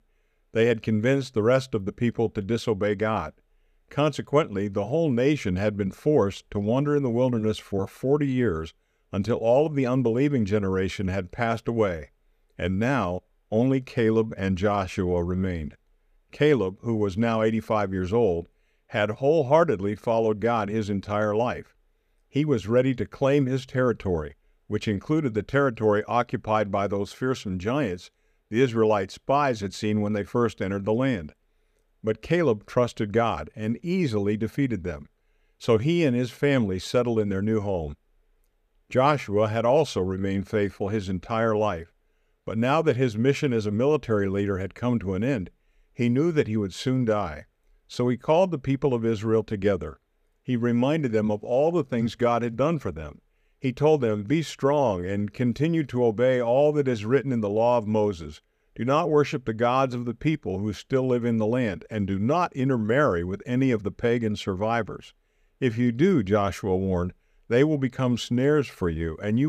They had convinced the rest of the people to disobey God. Consequently, the whole nation had been forced to wander in the wilderness for forty years until all of the unbelieving generation had passed away. And now, only Caleb and Joshua remained. Caleb, who was now eighty five years old, had wholeheartedly followed God his entire life. He was ready to claim his territory, which included the territory occupied by those fearsome giants the Israelite spies had seen when they first entered the land. But Caleb trusted God and easily defeated them, so he and his family settled in their new home. Joshua had also remained faithful his entire life. But now that his mission as a military leader had come to an end, he knew that he would soon die. So he called the people of Israel together. He reminded them of all the things God had done for them. He told them, Be strong and continue to obey all that is written in the Law of Moses. Do not worship the gods of the people who still live in the land, and do not intermarry with any of the pagan survivors. If you do, Joshua warned, they will become snares for you, and